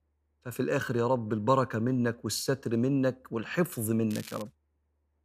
ففي الاخر يا رب البركه منك والستر منك والحفظ منك يا رب.